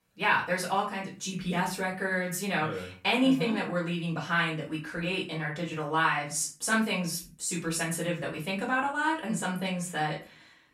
Yeah. There's all kinds of GPS records, you know, sure. anything mm-hmm. that we're leaving behind that we create in our digital lives. Some things super sensitive that we think about a lot, and some things that